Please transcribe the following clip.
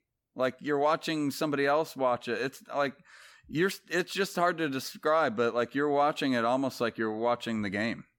like you're watching somebody else watch it. It's like you're it's just hard to describe, but like you're watching it almost like you're watching the game.